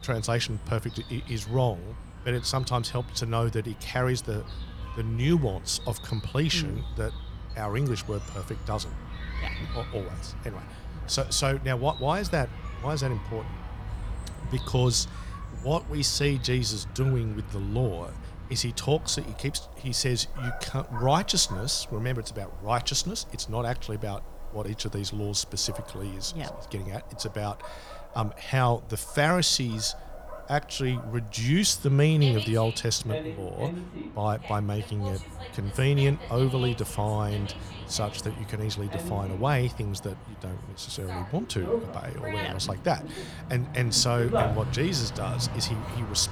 translation perfect is wrong but it sometimes helps to know that it carries the the nuance of completion mm-hmm. that our english word perfect doesn't yeah always anyway yep. so so now what, why is that why is that important because what we see jesus doing with the law is he talks he keeps he says you can righteousness remember it's about righteousness it's not actually about what each of these laws specifically is, yep. is, is getting at it's about um, how the pharisees actually reduced the meaning of the old testament law by, by making it convenient, overly defined, such that you can easily define away things that you don't necessarily want to obey, or whatever yep. else like that, and and so and what Jesus does is he he